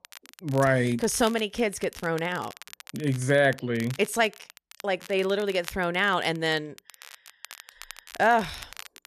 Right? Because so many kids get thrown out. Exactly. It's like like they literally get thrown out, and then oh, uh,